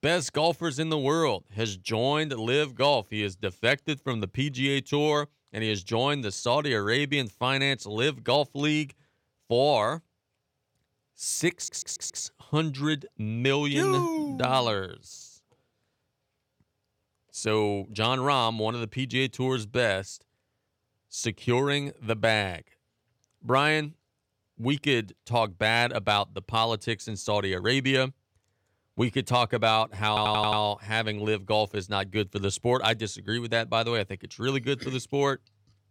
best golfers in the world, has joined Live Golf. He is defected from the PGA Tour, and he has joined the Saudi Arabian Finance Live Golf League for $600 million. Dude. So, John Rahm, one of the PGA Tour's best. Securing the bag. Brian, we could talk bad about the politics in Saudi Arabia. We could talk about how having live golf is not good for the sport. I disagree with that, by the way. I think it's really good for the sport.